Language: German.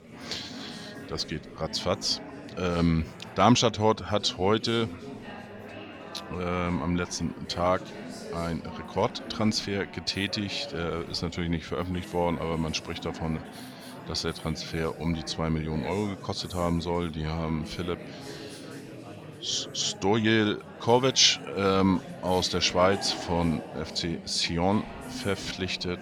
Das geht ratzfatz. Ähm, Darmstadt hot, hat heute ähm, am letzten Tag einen Rekordtransfer getätigt. Der ist natürlich nicht veröffentlicht worden, aber man spricht davon, dass der Transfer um die 2 Millionen Euro gekostet haben soll. Die haben Philipp Stojelkovic ähm, aus der Schweiz von FC Sion